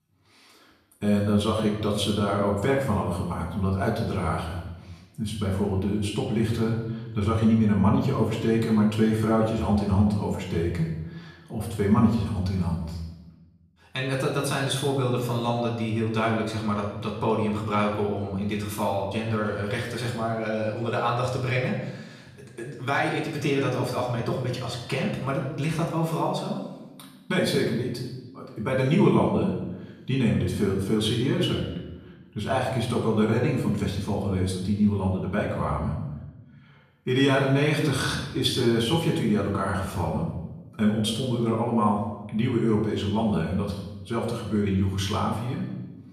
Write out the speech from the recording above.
En dan zag ik dat ze daar ook werk van hadden gemaakt om dat uit te dragen. Dus bijvoorbeeld de stoplichten, daar zag je niet meer een mannetje oversteken, maar twee vrouwtjes hand in hand oversteken. Of twee mannetjes hand in hand. En het, dat zijn dus voorbeelden van landen die heel duidelijk zeg maar, dat, dat podium gebruiken om in dit geval genderrechten zeg maar, onder de aandacht te brengen. Wij interpreteren dat over het algemeen toch een beetje als camp. Maar dat, ligt dat overal zo? Nee, zeker niet. Bij de nieuwe landen, die nemen dit veel, veel serieuzer. Dus eigenlijk is het ook wel de redding van het festival geweest... dat die nieuwe landen erbij kwamen. In de jaren negentig is de Sovjet-Unie uit elkaar gevallen. En ontstonden er allemaal nieuwe Europese landen. En datzelfde gebeurde in Joegoslavië.